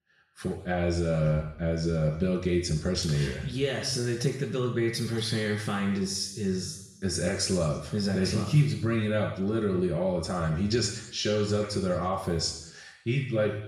For, as a as a Bill Gates impersonator yes yeah, So they take the Bill Gates impersonator to find his his his ex love he keeps bringing up literally all the time he just shows up to their office he like